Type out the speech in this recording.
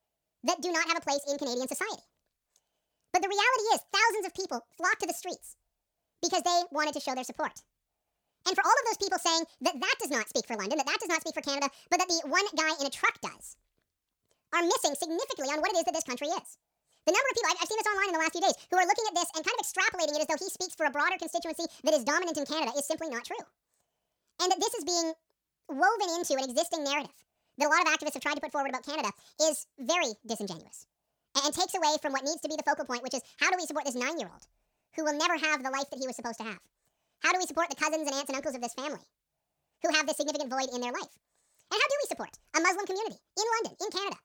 that do not have a place in Canadian society. But the reality is, thousands of people. Flocked to the streets because they wanted to show their support. And for all of those people saying that that does not speak for London, that that does not speak for Canada, but that the one guy in a truck does, are missing significantly on what it is that this country is. The number of people, I've, I've seen this online in the last few days, who are looking at this and kind of extrapolating it as though he speaks for a broader constituency that is dominant in Canada is simply not true. And that this is being woven into an existing narrative that a lot of activists have tried to put forward about Canada is very disingenuous and, and takes away from what needs to be the focal point, which is how do we support this nine year old? Who will never have the life that he was supposed to have? How do we support the cousins and aunts and uncles of this family who have this significant void in their life? And how do we support a Muslim community in London, in Canada,